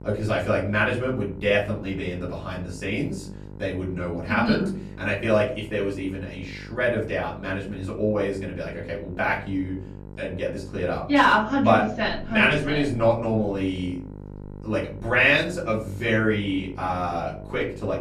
Because I feel like management would definitely be in the behind the scenes, they would know what mm-hmm. happened. And I feel like if there was even a shred of doubt, management is always going to be like, okay, we'll back you and get this cleared up. Yeah, 100%. But management 100%. is not normally like brands are very uh quick to